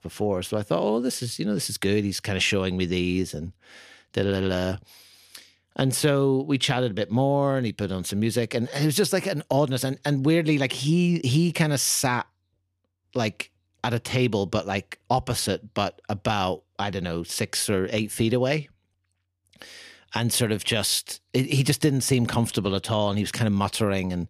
before. So I thought, oh, this is, you know, this is good. He's kind of showing me these and da da da And so we chatted a bit more, and he put on some music, and it was just like an oddness. And, and weirdly, like he, he kind of sat like at a table, but like opposite, but about, I don't know, six or eight feet away. And sort of just it, he just didn't seem comfortable at all, and he was kind of muttering. And